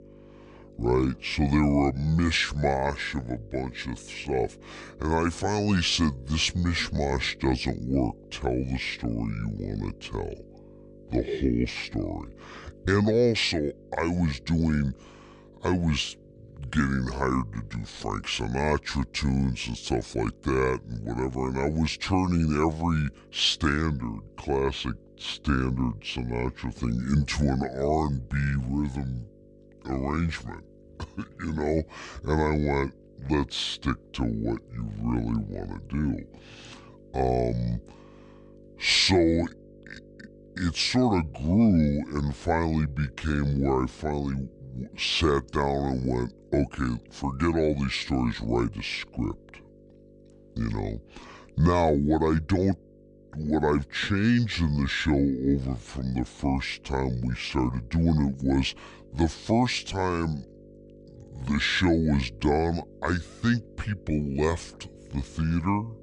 right? So they were a mishmash of a bunch of stuff. And I finally said, This mishmash doesn't work. Tell the story you want to tell, the whole story. And also, I was doing. I was getting hired to do Frank Sinatra tunes and stuff like that and whatever, and I was turning every standard, classic standard Sinatra thing into an R and B rhythm arrangement, you know. And I went, "Let's stick to what you really want to do." Um, so it, it sort of grew and finally became where I finally w- sat down and went, "Okay, forget all these stories, write a script," you know. Now what I don't what I've changed in the show over from the first time we started doing it was the first time the show was done I think people left the theater